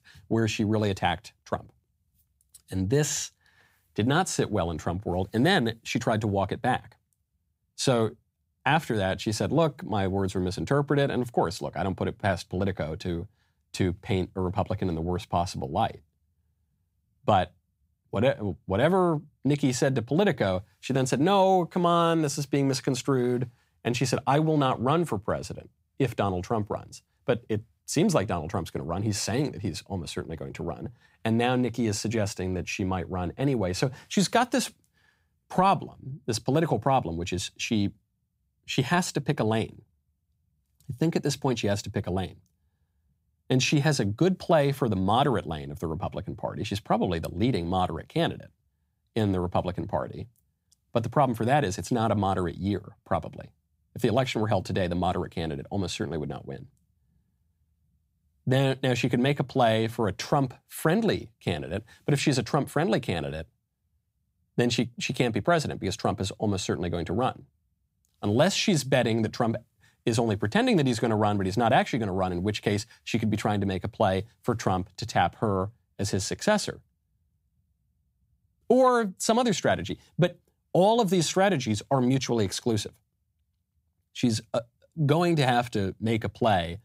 where she really attacked Trump, and this did not sit well in Trump world. And then she tried to walk it back. So after that, she said, "Look, my words were misinterpreted, and of course, look, I don't put it past Politico to to paint a Republican in the worst possible light." But what, whatever Nikki said to Politico, she then said, "No, come on, this is being misconstrued." And she said, I will not run for president if Donald Trump runs. But it seems like Donald Trump's going to run. He's saying that he's almost certainly going to run. And now Nikki is suggesting that she might run anyway. So she's got this problem, this political problem, which is she, she has to pick a lane. I think at this point she has to pick a lane. And she has a good play for the moderate lane of the Republican Party. She's probably the leading moderate candidate in the Republican Party. But the problem for that is it's not a moderate year, probably. If the election were held today, the moderate candidate almost certainly would not win. Now, she could make a play for a Trump friendly candidate, but if she's a Trump friendly candidate, then she, she can't be president because Trump is almost certainly going to run. Unless she's betting that Trump is only pretending that he's going to run, but he's not actually going to run, in which case she could be trying to make a play for Trump to tap her as his successor. Or some other strategy. But all of these strategies are mutually exclusive. She's going to have to make a play